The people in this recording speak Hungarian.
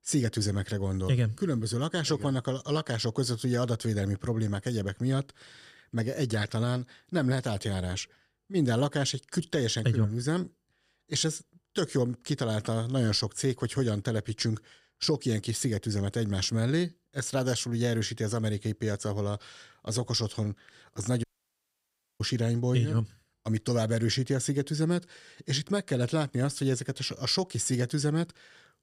szigetüzemekre gondol. Igen. Különböző lakások igen. vannak, a, a lakások között ugye adatvédelmi problémák egyebek miatt, meg egyáltalán nem lehet átjárás. Minden lakás egy teljesen külön üzem, és ez tök jól kitalálta nagyon sok cég, hogy hogyan telepítsünk sok ilyen kis szigetüzemet egymás mellé. Ezt ráadásul ugye erősíti az amerikai piac, ahol a, az okos otthon az nagyon riasztós irányból jön, ami tovább erősíti a szigetüzemet. És itt meg kellett látni azt, hogy ezeket a, a sok kis szigetüzemet